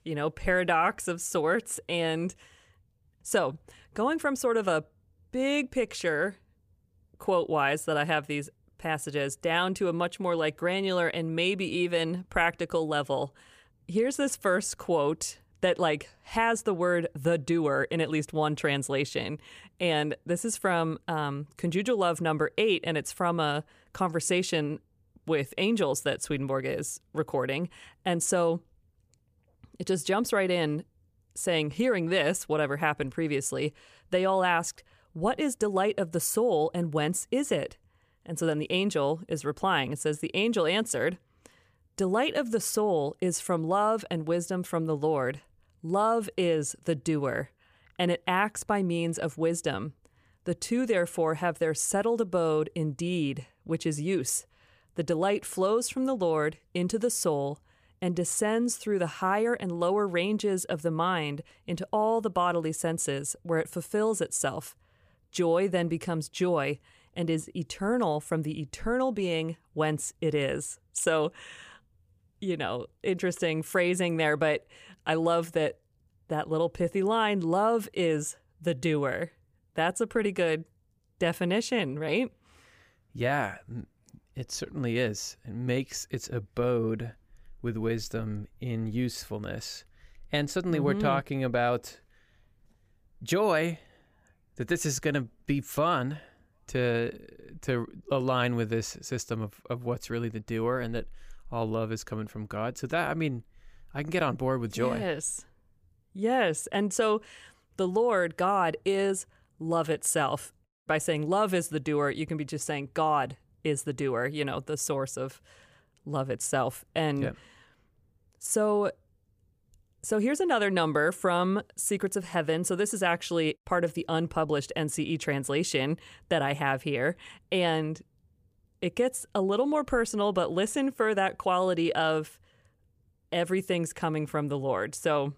you know paradox of sorts and so going from sort of a big picture quote wise that i have these passages down to a much more like granular and maybe even practical level here's this first quote that like, has the word the doer in at least one translation. and this is from um, conjugal love number eight, and it's from a conversation with angels that swedenborg is recording. and so it just jumps right in, saying, hearing this, whatever happened previously, they all asked, what is delight of the soul, and whence is it? and so then the angel is replying. it says the angel answered, delight of the soul is from love and wisdom from the lord. Love is the doer, and it acts by means of wisdom. The two, therefore, have their settled abode indeed, which is use. The delight flows from the Lord into the soul and descends through the higher and lower ranges of the mind into all the bodily senses, where it fulfills itself. Joy then becomes joy and is eternal from the eternal being whence it is. So, you know interesting phrasing there but I love that that little pithy line love is the doer that's a pretty good definition right? Yeah it certainly is it makes its abode with wisdom in usefulness and suddenly mm-hmm. we're talking about joy that this is gonna be fun to to align with this system of, of what's really the doer and that all love is coming from God. So that I mean I can get on board with joy. Yes. Yes. And so the Lord God is love itself. By saying love is the doer, you can be just saying God is the doer, you know, the source of love itself. And yeah. So So here's another number from Secrets of Heaven. So this is actually part of the unpublished NCE translation that I have here and it gets a little more personal but listen for that quality of everything's coming from the Lord so